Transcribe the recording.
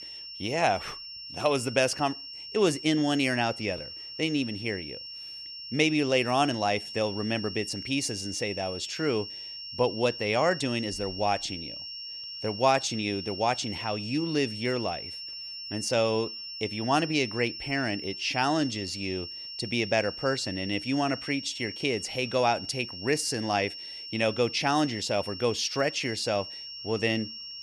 Yeah, that was the best conversation. It was in one ear and out the other they didn't even hear you, maybe later on in life they'll remember bits and pieces and say that was true, but what they are doing is they're watching you they're watching you they're watching how you live your life and so if you want to be a great parent, it challenges you to be a better person and if you want to preach to your kids, "Hey, go out and take risks in life, you know go challenge yourself or go stretch yourself, well then